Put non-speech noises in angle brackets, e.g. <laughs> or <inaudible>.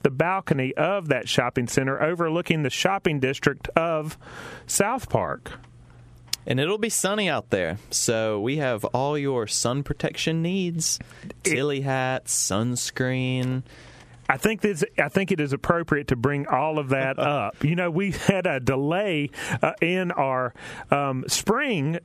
the balcony of that shopping center overlooking the shopping district of South Park. And it'll be sunny out there, so we have all your sun protection needs tilly hats, sunscreen i think this i think it is appropriate to bring all of that <laughs> up you know we've had a delay uh, in our um, spring